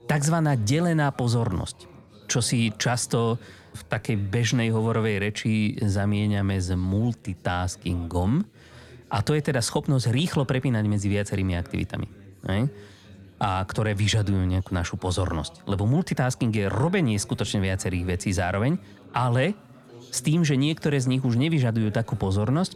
tzv. delená pozornosť. Čo si často v takej bežnej hovorovej reči zamieňame s multitaskingom. A to je teda schopnosť rýchlo prepínať medzi viacerými aktivitami. Ne, a ktoré vyžadujú nejakú našu pozornosť. Lebo multitasking je robenie skutočne viacerých vecí zároveň, ale... S tým, že niektoré z nich už nevyžadujú takú pozornosť,